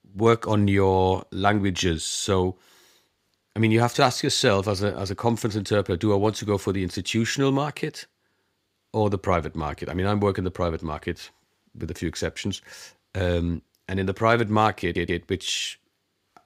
work on your languages. So. I mean, you have to ask yourself, as a as a conference interpreter, do I want to go for the institutional market, or the private market? I mean, I'm working the private market, with a few exceptions. Um, and in the private market, which